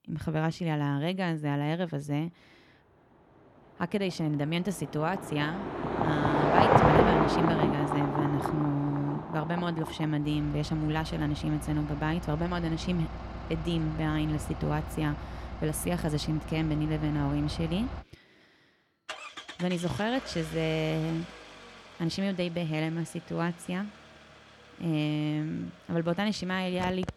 עם חברה שלי על הרגע הזה, על הערב הזה, רק כדי שנדמיין את הסיטואציה, הבית מלא באנשים ברגע הזה, ואנחנו... והרבה מאוד לובשי מדים, ויש המולה של אנשים אצלנו בבית, והרבה מאוד אנשים... עדים בעין לסיטואציה ולשיח הזה שמתקיים ביני לבין ההורים שלי. ואני זוכרת שזה... אנשים די בהלם מהסיטואציה, אבל באותה נשימה היה לי